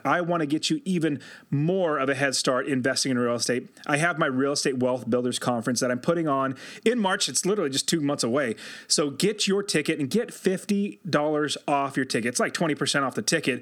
I want to get you even more of a head start investing in real estate. I have my real estate wealth builders conference that I'm putting on in March. It's literally just two months away. So get your ticket and get $50 off your ticket. It's like 20% off the ticket